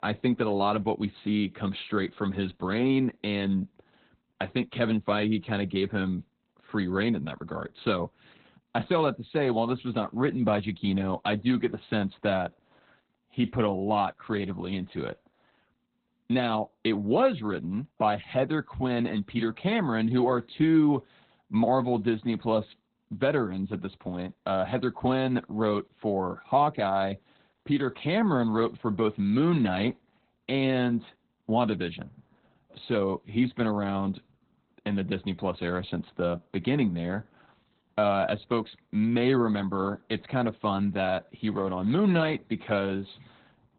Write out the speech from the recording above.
I think that a lot of what we see comes straight from his brain. And I think Kevin Feige kind of gave him free reign in that regard. So. I say all that to say, while this was not written by Giacchino, I do get the sense that he put a lot creatively into it. Now, it was written by Heather Quinn and Peter Cameron, who are two Marvel Disney Plus veterans at this point. Uh, Heather Quinn wrote for Hawkeye, Peter Cameron wrote for both Moon Knight and WandaVision. So he's been around in the Disney Plus era since the beginning there. Uh, as folks may remember it's kind of fun that he wrote on moon knight because